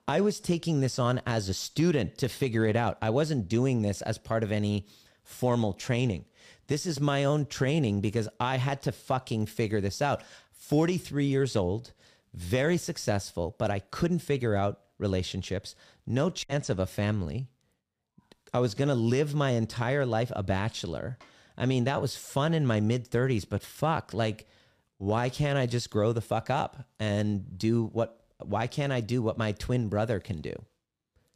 I was taking this on as a student to figure it out. I wasn't doing this as part of any formal training. This is my own training because I had to fucking figure this out. 43 years old, very successful, but I couldn't figure out relationships. No chance of a family. I was going to live my entire life a bachelor. I mean, that was fun in my mid 30s, but fuck, like, why can't I just grow the fuck up and do what? Why can't I do what my twin brother can do?